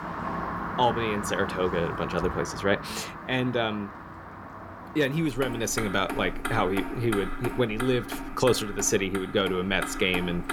albany and saratoga and a bunch of other places right and um yeah, and he was reminiscing about like how he he would he, when he lived closer to the city he would go to a Mets game and